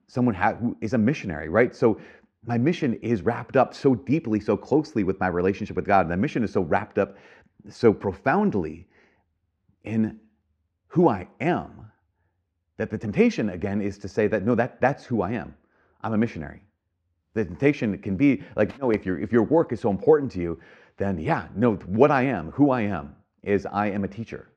someone who is a missionary, right? So my mission is wrapped up so deeply, so closely with my relationship with God, My mission is so wrapped up so profoundly in who I am that the temptation, again, is to say that, no, that, that's who I am. I'm a missionary. The temptation can be like, no, if, you're, if your work is so important to you, then, yeah, no, what I am, who I am. Is I am a teacher.